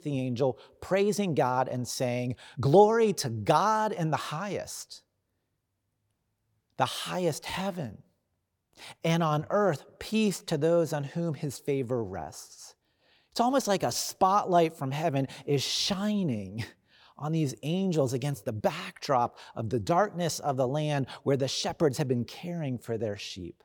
the angel praising God and saying glory to God in the highest the highest heaven and on earth peace to those on whom his favor rests it's almost like a spotlight from heaven is shining on these angels against the backdrop of the darkness of the land where the shepherds have been caring for their sheep.